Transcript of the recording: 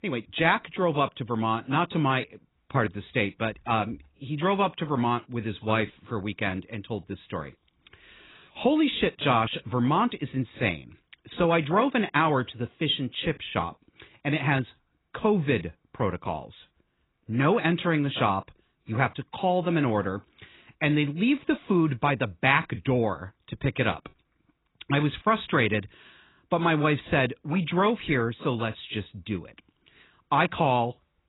Anyway, Jack drove up to Vermont, not to my part of the state, but um, he drove up to Vermont with his wife for a weekend and told this story. Holy shit, Josh! Vermont is insane. So I drove an hour to the fish and chip shop. And it has COVID protocols. No entering the shop. You have to call them in order, and they leave the food by the back door to pick it up. I was frustrated, but my wife said, We drove here, so let's just do it. I call,